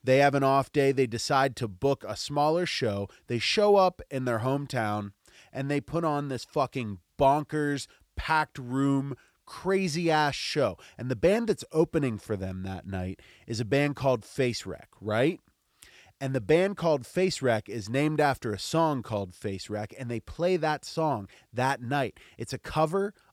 They have an off day. They decide to book a smaller show. They show up in their hometown and they put on this fucking bonkers, packed room, crazy ass show. And the band that's opening for them that night is a band called Face Wreck, right? And the band called Face Rec is named after a song called Face Rec, and they play that song that night. It's a cover